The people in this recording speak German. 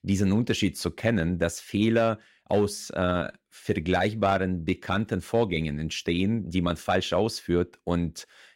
diesen Unterschied zu kennen, dass Fehler aus äh, vergleichbaren, bekannten Vorgängen entstehen, die man falsch ausführt und